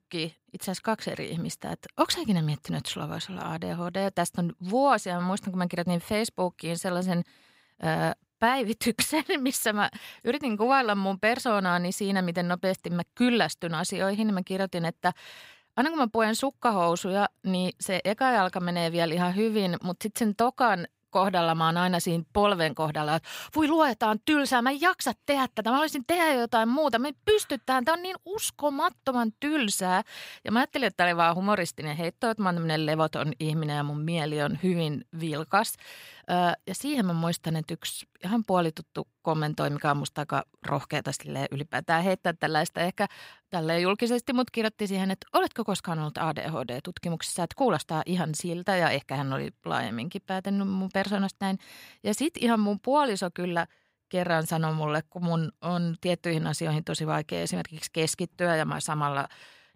itse asiassa kaksi eri ihmistä, että onko sä ikinä miettinyt, että sulla voisi olla ADHD? Ja tästä on vuosia. Mä muistan, kun mä kirjoitin Facebookiin sellaisen öö, päivityksen, missä mä yritin kuvailla mun persoonaani siinä, miten nopeasti mä kyllästyn asioihin. Ja mä kirjoitin, että aina kun mä puen sukkahousuja, niin se eka jalka menee vielä ihan hyvin, mutta sitten sen tokan kohdalla, mä oon aina siinä polven kohdalla, että voi luetaan tylsää, mä en jaksa tehdä tätä, mä haluaisin tehdä jotain muuta, me pystytään, tämä on niin uskomattoman tylsää. Ja mä ajattelin, että tämä oli vaan humoristinen heitto, että mä oon tämmöinen levoton ihminen ja mun mieli on hyvin vilkas. Ja siihen mä muistan, että yksi ihan puolituttu kommentoi, mikä on musta aika rohkeata ylipäätään heittää tällaista ehkä tälle julkisesti, mutta kirjoitti siihen, että oletko koskaan ollut ADHD-tutkimuksissa, että kuulostaa ihan siltä ja ehkä hän oli laajemminkin päätänyt mun persoonasta näin. Ja sit ihan mun puoliso kyllä kerran sanoi mulle, kun mun on tiettyihin asioihin tosi vaikea esimerkiksi keskittyä ja mä samalla